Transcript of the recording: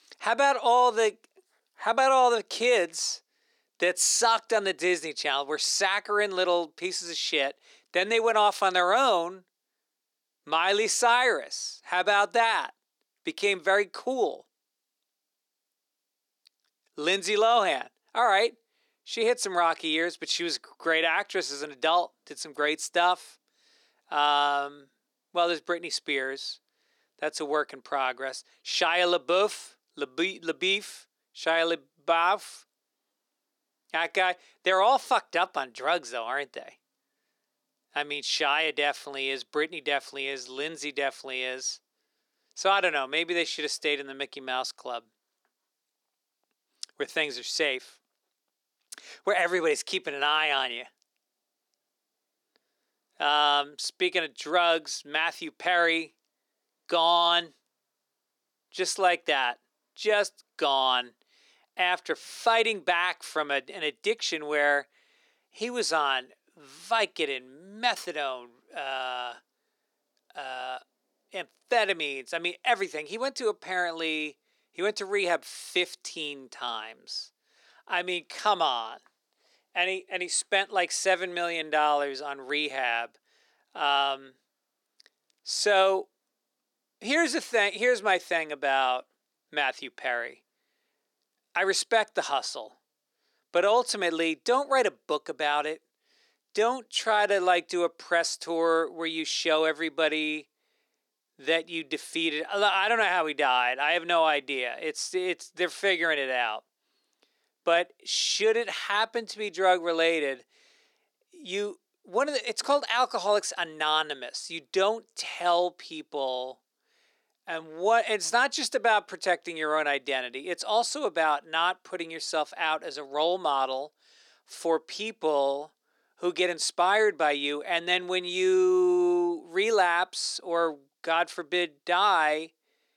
how about all the how about all the kids that sucked on the disney channel were saccharine little pieces of shit then they went off on their own miley cyrus how about that became very cool lindsay lohan all right she hit some rocky years but she was a great actress as an adult did some great stuff um, well, there's Britney Spears. That's a work in progress. Shia LaBeouf, LaBeef, Shia LaBeouf, that guy. They're all fucked up on drugs, though, aren't they? I mean, Shia definitely is. Britney definitely is. Lindsay definitely is. So I don't know. Maybe they should have stayed in the Mickey Mouse Club where things are safe, where everybody's keeping an eye on you. Um, speaking of drugs, Matthew Perry, gone. Just like that. Just gone. After fighting back from a, an addiction where he was on Vicodin, methadone, uh, uh, amphetamines. I mean, everything. He went to apparently, he went to rehab 15 times. I mean, come on. And he, and he spent like seven million dollars on rehab um, so here's the thing here's my thing about matthew perry i respect the hustle but ultimately don't write a book about it don't try to like do a press tour where you show everybody that you defeated i don't know how he died i have no idea it's, it's they're figuring it out but should it happen to be drug related you one of the, it's called alcoholics anonymous you don't tell people and what and it's not just about protecting your own identity it's also about not putting yourself out as a role model for people who get inspired by you and then when you relapse or god forbid die